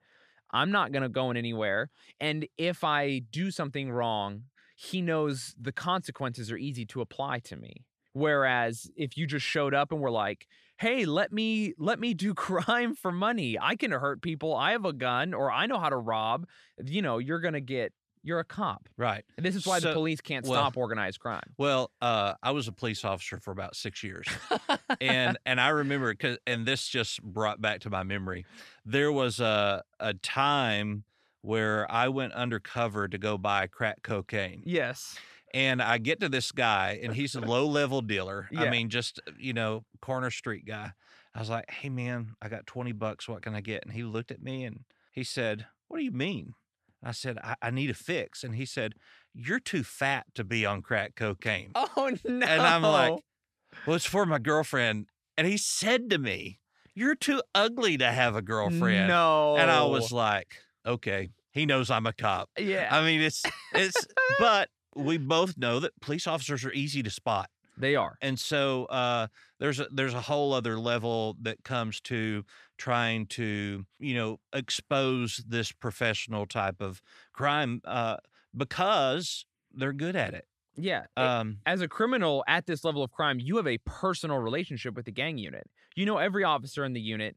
i'm not going to go in anywhere and if i do something wrong he knows the consequences are easy to apply to me Whereas if you just showed up and were like, "Hey, let me let me do crime for money. I can hurt people. I have a gun, or I know how to rob," you know, you're gonna get. You're a cop, right? And This is why so, the police can't well, stop organized crime. Well, uh, I was a police officer for about six years, and and I remember because and this just brought back to my memory, there was a a time. Where I went undercover to go buy crack cocaine. Yes. And I get to this guy, and he's a low level dealer. Yeah. I mean, just, you know, corner street guy. I was like, hey, man, I got 20 bucks. What can I get? And he looked at me and he said, what do you mean? I said, I-, I need a fix. And he said, you're too fat to be on crack cocaine. Oh, no. And I'm like, well, it's for my girlfriend. And he said to me, you're too ugly to have a girlfriend. No. And I was like, Okay, he knows I'm a cop. Yeah, I mean it's it's, but we both know that police officers are easy to spot. They are, and so uh, there's a, there's a whole other level that comes to trying to you know expose this professional type of crime uh, because they're good at it. Yeah, um, as a criminal at this level of crime, you have a personal relationship with the gang unit. You know every officer in the unit.